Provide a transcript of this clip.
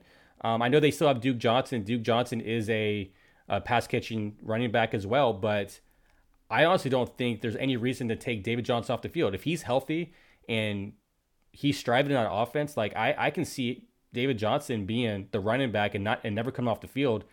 Um I know they still have Duke Johnson. Duke Johnson is a a uh, pass catching running back as well. But I honestly don't think there's any reason to take David Johnson off the field. If he's healthy and he's striving on offense, like I, I can see David Johnson being the running back and not and never coming off the field